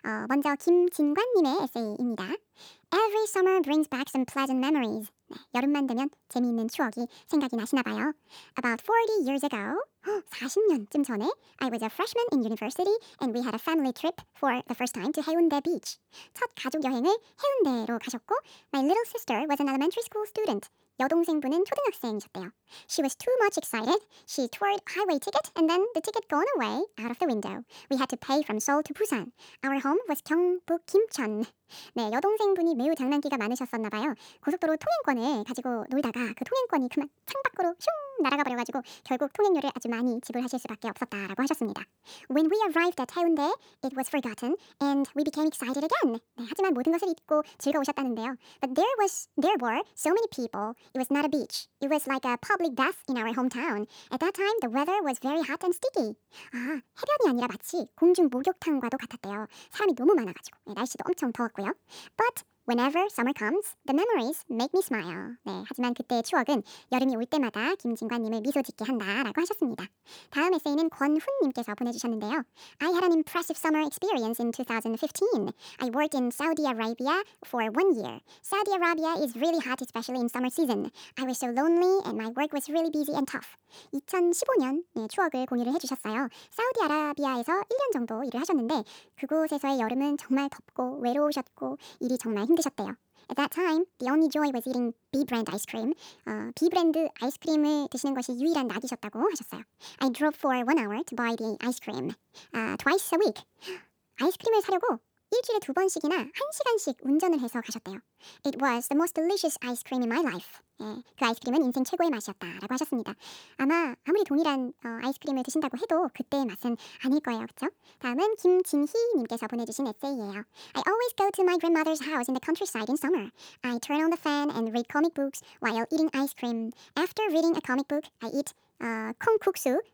어, 먼저 김진관님의 에세이입니다. Every summer brings back some pleasant memories. 네, 여름만 되면 재미있는 추억이 생각이 나시나 봐요. About 40 years ago, 40년쯤 전에, I was a freshman in university and we had a family trip for the first time to 해운대 beach. 첫 가족 여행을 해운대로 가셨고 my little sister was an elementary school student. 여동생 분은 초등학생이셨대요. She was too much excited. She toured highway ticket and then the ticket gone away out of the window. We had to pay from Seoul to Busan. Our home was 경북 김천. 네, 여동생 분이 매우 장난기가 많으셨었나 봐요. 고속도로 통행권을 가지고 놀다가 그 통행권이 그만... 창 밖으로 슝 날아가 버려 가지고 결국 통행료를 아주 많이 지불하실 수밖에 없었다라고 하셨습니다. When we arrived at Haeundae, it was forgotten and we became excited again. 네, 하지만 모든 것을 잊고 즐거우셨다는데요. But there was there were so many people. It was not a beach. It was like a public bath in our hometown. At that time the weather was very hot and sticky. 아 ah, 해변이 아니라 마치 공중 목욕탕과도 같았대요. 사람이 너무 많아가지고 날씨도 엄청 더웠고요. But whenever summer comes, the memories make me smile. 네, 하지만 그때의 추억은 여름이 올 때마다 김진관님을 미소짓게 한다라고 하셨습니다. 다음 에세이는 권훈님께서 보내주셨는데요. I had an 2015년의 추억을 공유를 해주셨어요. 사우디아라비아에서 1년 정도 일을 하셨는데. 그곳에서의 여름은 정말 덥고 외로우셨고 일이 정말 힘드셨대요. At that time, the only joy was eating B-brand ice cream. Uh, B-brand 아이스크림을 드시는 것이 유일한 낙이셨다고 하셨어요. I drove for one hour to buy the ice cream uh, twice a week. 아이스크림을 사려고 일주일에 두 번씩이나 한 시간씩 운전을 해서 가셨대요. It was the most delicious ice cream in my life. 예, 그 아이스크림은 인생 최고의 맛이었다. 라고 하셨습니다. 아마 아무리 동일한 어, 아이스크림을 드신다고 해도 그때의 맛은 아닐 거예요. 그쵸? 다음은 김진희님께서 보내주신 에세이예요. I always go to my grandmother's house in the countryside in summer. I turn on the fan and read comic books while eating ice cream. After reading a comic book, I eat uh, kuksu